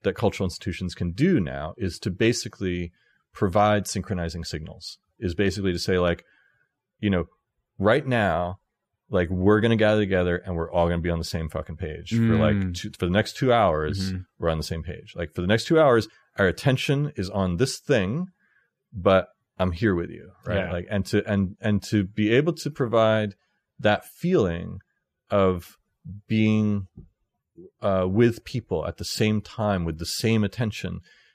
that cultural institutions can do now is to basically provide synchronizing signals is basically to say like you know right now like we're going to gather together and we're all going to be on the same fucking page mm. for like two, for the next 2 hours mm-hmm. we're on the same page like for the next 2 hours our attention is on this thing but i'm here with you right yeah. like and to and and to be able to provide that feeling of being uh, with people at the same time with the same attention